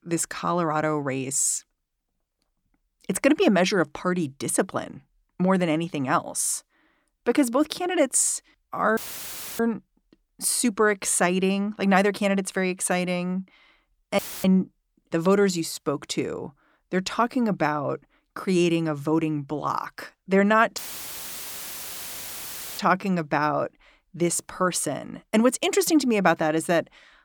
this Colorado race it's going to be a measure of party discipline more than anything else because both candidates aren't super exciting like neither candidate's very exciting and the voters you spoke to they're talking about creating a voting block they're not talking about this person and what's interesting to me about that is that